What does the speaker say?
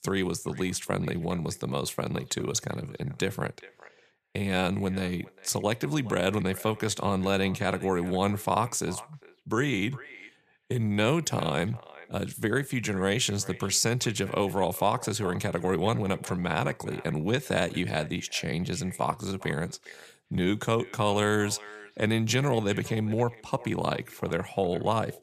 Three was the least friendly. One was the most friendly. Two was kind of indifferent. And when they selectively bred, when they focused on letting category one foxes breed, in no time, uh, very few generations, the percentage of overall foxes who were in category one went up dramatically. And with that, you had these changes in foxes' appearance, new coat colors. And in general, they became more puppy like for their whole life.